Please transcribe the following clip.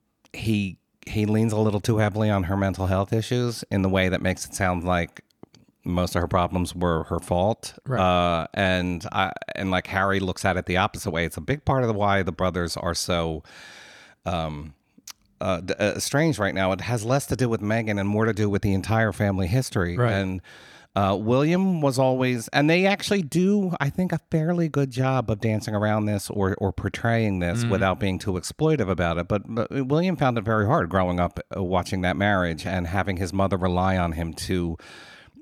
he he leans a little too heavily on her mental health issues in the way that makes it sound like most of her problems were her fault right. uh, and i and like harry looks at it the opposite way it's a big part of why the brothers are so um uh, strange right now it has less to do with megan and more to do with the entire family history right. and uh, William was always, and they actually do, I think, a fairly good job of dancing around this or, or portraying this mm-hmm. without being too exploitive about it. But, but William found it very hard growing up watching that marriage and having his mother rely on him to,